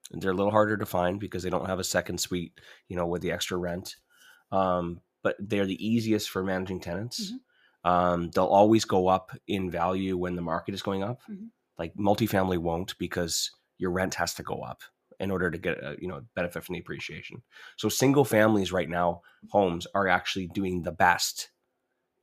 And they're a little harder to find because they don't have a second suite, you know, with the extra rent. Um, but they're the easiest for managing tenants. Mm-hmm. Um they'll always go up in value when the market is going up. Mm-hmm. Like multifamily won't because your rent has to go up. In order to get a, you know benefit from the appreciation, so single families right now homes are actually doing the best